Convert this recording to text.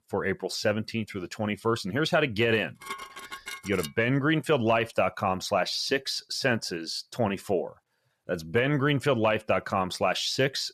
for April 17th through the 21st. And here's how to get in. You go to bengreenfieldlife.com slash six senses 24 that's bengreenfieldlife.com slash 6